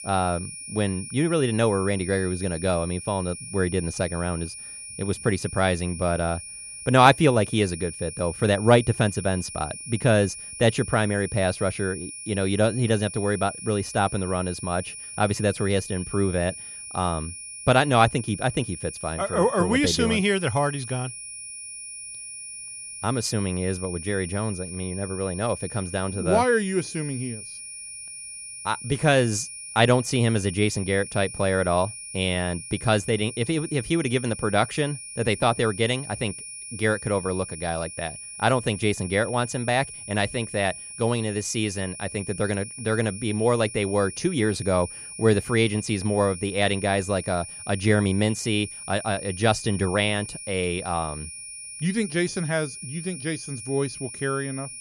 um uh, when you really didn't know where Randy Gregory was going to go. I mean, falling up where he did in the second round is it was pretty surprising, but. uh but no, I feel like he is a good fit, though, for that right defensive end spot because that's your primary pass rusher. You know, you don't, he doesn't have to worry about really stopping the run as much. Obviously, that's where he has to improve at. Um, but I no, I think he I think he fits fine. For, are we assuming doing. here that Hardy's gone? I'm assuming he is, but with Jerry Jones, I mean, you never really know if it comes down to that. Why are you assuming he is? Uh, because I don't see him as a Jason Garrett type player at all. And because they didn't, if he, if he would have given the production that they thought they were getting, I think. Garrett could overlook a guy like that. I don't think Jason Garrett wants him back, and I think that going into this season, I think that they're gonna they're gonna be more like they were two years ago, where the free agency is more of the adding guys like a, a Jeremy Mincy, a, a Justin Durant. A, um, you think Jason has? You think Jason's voice will carry enough?